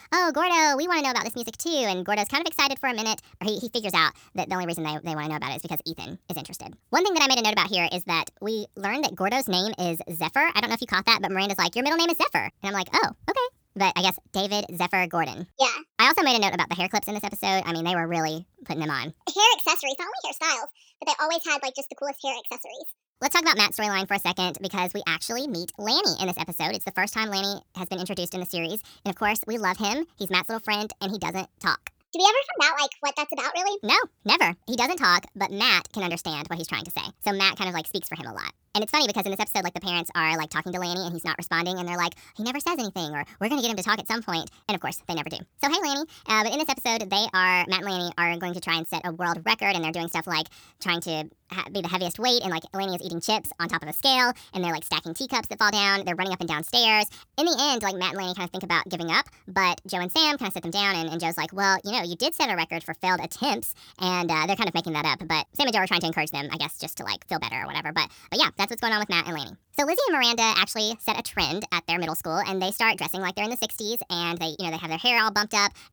oh, Gordo, we wanna know about this music too. And Gordo's kind of excited for a minute, or he, he figures out that the only reason they, they wanna know about it is because Ethan is interested. One thing that I made a note about here is that we learned that Gordo's name is Zephyr. I don't know if you caught that, but Miranda's like, your middle name is Zephyr. And I'm like, oh, okay. But I guess David Zephyr Gordon. Yeah. I also made a note about the hair clips in this episode. I mean, they were really putting them on. Hair accessories, not only hairstyles, but they always had like just the coolest hair accessories. Let's talk about Matt's storyline for a second because we actually meet Lanny in this episode. It's the first time Lanny has been introduced in the series, and of course, we love him. He's Matt's little friend and he doesn't talk. Do we ever find out like what that's about really? No, never. He doesn't talk, but Matt can understand what he's trying to say. So Matt kind of like speaks for him a lot. And it's funny because in this episode, like the parents are like talking to Lanny and he's not responding, and they're like, "He never says anything." Or we're gonna get him to talk at some point, and of course, they never do. So hey, Lanny. Uh, but in this episode, they are Matt and Lanny are going to try and set a world record, and they're doing stuff like trying to ha- be the heaviest weight, and like Lanny is eating chips on top of a scale, and they're like stacking teacups that fall down. They're running up and down stairs. In the end, like Matt and Lanny, kind of think about giving up, but Joe and Sam kind of sit them down, and, and Joe's like, "Well, you know, you did set a record for failed attempts," and uh, they're kind of making that up, but Sam and Joe are trying to encourage them, I guess, just to like feel better or whatever. But but yeah, that's what's going on with Matt and Lanny. So Lizzie and Miranda actually set a trend at their middle school, and they start dressing like they're in the '60s. And they, you know, they have their hair all bumped up.